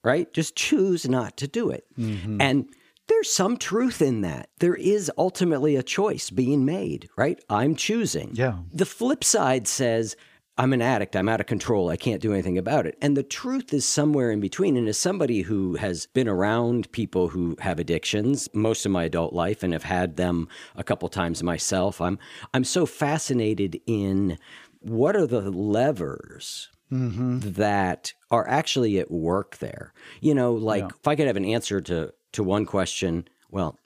right? Just choose not to do it. Mm-hmm. And there's some truth in that. There is ultimately a choice being made, right? I'm choosing. Yeah. The flip side says, I'm an addict, I'm out of control, I can't do anything about it. And the truth is somewhere in between. And as somebody who has been around people who have addictions most of my adult life and have had them a couple times myself, I'm I'm so fascinated in what are the levers mm-hmm. that are actually at work there. You know, like yeah. if I could have an answer to to one question. Well,